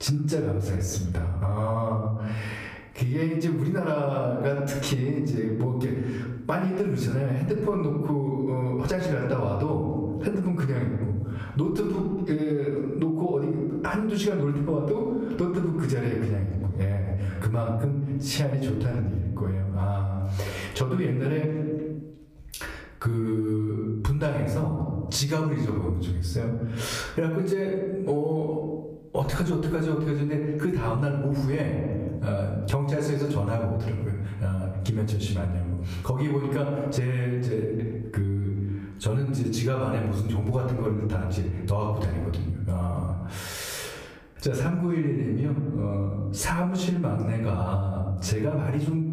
진짜 감사했습니다 아... 그게 이제 우리나라가 특히 이제 뭐 이렇게 많이 들 그렇잖아요. 핸드폰 놓고, 어, 화장실 갔다 와도 핸드폰 그냥 있고, 노트북, 에 놓고 어디, 한두 시간 놀다 와도 노트북 그 자리에 그냥 있고, 예. 그만큼 치안이 좋다는 얘기일 거예요. 아. 저도 옛날에 그 분당에서 지갑을 잊어버린 적중에어요 그래갖고 이제 뭐, 어떡하죠어떡하죠 어떡하지. 근데 그 다음날 오후에 어, 경찰서에서 전화가 오더라고요. 아, 김현철 씨 맞냐고. 거기 보니까, 제, 제, 그, 저는 제 지갑 안에 무슨 정보 같은 걸다 이제 넣어 갖고 다니거든요. 아. 자, 3911님이요. 어, 사무실 막내가 제가 말이 좀